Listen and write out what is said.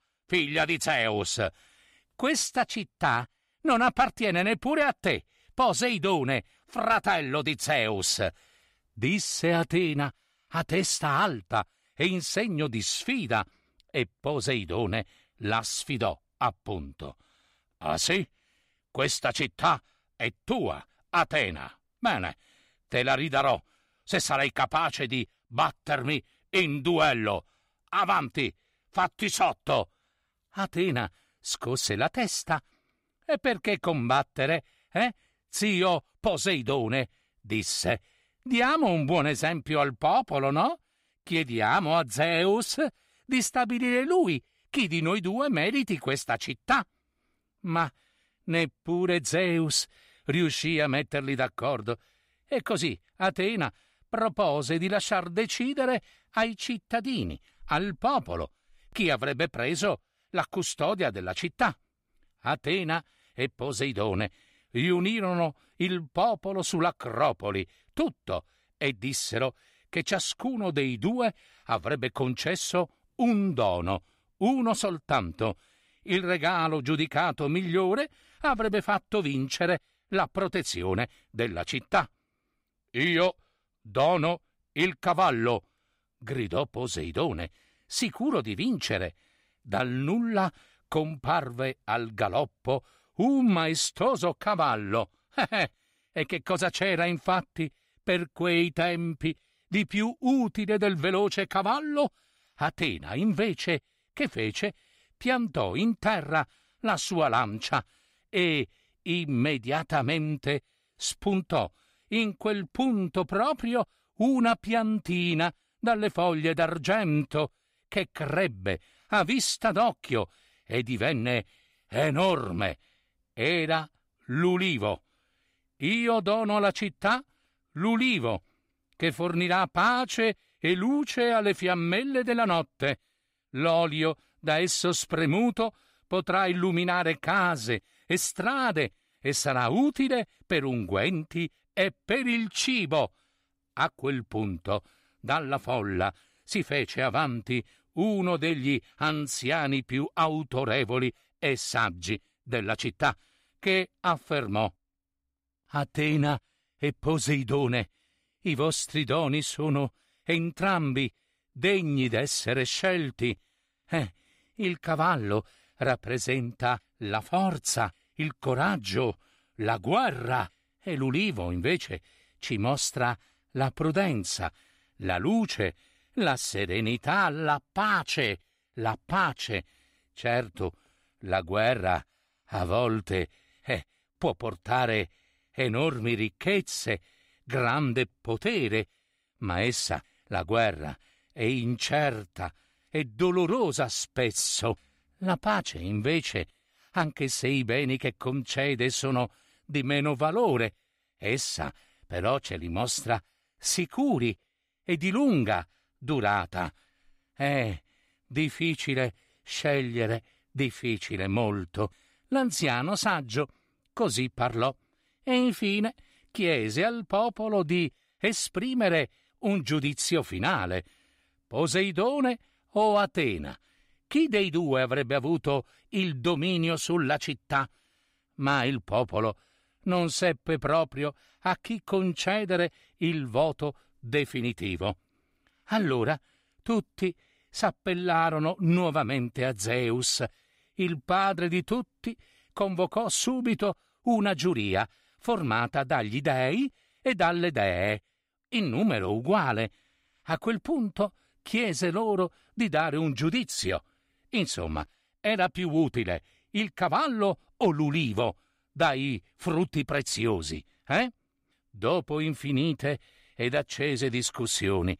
figlia di Zeus. Questa città non appartiene neppure a te, Poseidone, fratello di Zeus. Disse Atena, a testa alta e in segno di sfida, e Poseidone la sfidò appunto ah sì questa città è tua atena bene te la ridarò se sarai capace di battermi in duello avanti fatti sotto atena scosse la testa e perché combattere eh zio poseidone disse diamo un buon esempio al popolo no chiediamo a zeus di stabilire lui chi di noi due meriti questa città? Ma neppure Zeus riuscì a metterli d'accordo. E così Atena propose di lasciar decidere ai cittadini, al popolo, chi avrebbe preso la custodia della città. Atena e Poseidone riunirono il popolo sull'acropoli, tutto, e dissero che ciascuno dei due avrebbe concesso un dono. Uno soltanto il regalo giudicato migliore avrebbe fatto vincere la protezione della città. Io dono il cavallo, gridò Poseidone, sicuro di vincere. Dal nulla comparve al galoppo un maestoso cavallo. E che cosa c'era infatti per quei tempi di più utile del veloce cavallo? Atena invece. Che fece, piantò in terra la sua lancia e immediatamente spuntò, in quel punto proprio, una piantina dalle foglie d'argento che crebbe a vista d'occhio e divenne enorme. Era l'ulivo. Io dono alla città l'ulivo, che fornirà pace e luce alle fiammelle della notte. L'olio da esso spremuto potrà illuminare case e strade e sarà utile per unguenti e per il cibo. A quel punto dalla folla si fece avanti uno degli anziani più autorevoli e saggi della città che affermò: Atena e Poseidone, i vostri doni sono entrambi degni d'essere scelti. Eh, il cavallo rappresenta la forza, il coraggio, la guerra, e l'ulivo invece ci mostra la prudenza, la luce, la serenità, la pace, la pace. Certo, la guerra a volte eh, può portare enormi ricchezze, grande potere, ma essa, la guerra, è incerta, e dolorosa spesso, la pace, invece, anche se i beni che concede, sono di meno valore. Essa però ce li mostra sicuri e di lunga durata. È difficile scegliere, difficile molto, l'anziano saggio. Così parlò, e infine chiese al popolo di esprimere un giudizio finale. Poseidone. O Atena, chi dei due avrebbe avuto il dominio sulla città? Ma il popolo non seppe proprio a chi concedere il voto definitivo. Allora tutti s'appellarono nuovamente a Zeus. Il padre di tutti convocò subito una giuria formata dagli dei e dalle dee, in numero uguale. A quel punto chiese loro di dare un giudizio. Insomma, era più utile il cavallo o l'ulivo dai frutti preziosi, eh? Dopo infinite ed accese discussioni,